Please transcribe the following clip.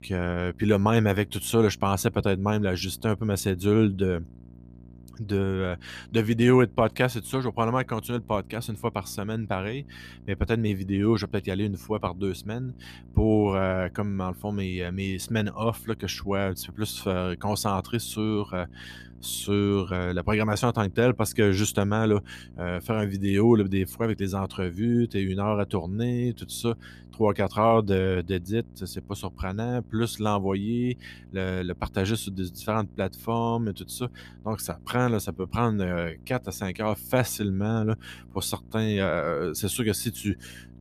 euh, puis là, même avec tout ça, là, je pensais peut-être même ajuster un peu ma cédule de, de, de vidéos et de podcasts et tout ça. Je vais probablement continuer le podcast une fois par semaine, pareil, mais peut-être mes vidéos, je vais peut-être y aller une fois par deux semaines pour, euh, comme en le fond, mes, mes semaines off, là, que je sois un petit peu plus euh, concentré sur... Euh, sur euh, la programmation en tant que telle, parce que justement, là, euh, faire une vidéo là, des fois avec des entrevues, tu as une heure à tourner, tout ça, trois, quatre heures de, d'édit, c'est pas surprenant. Plus l'envoyer, le, le partager sur des différentes plateformes et tout ça. Donc, ça prend, là, ça peut prendre euh, 4 à 5 heures facilement là, pour certains. Euh, c'est sûr que si tu.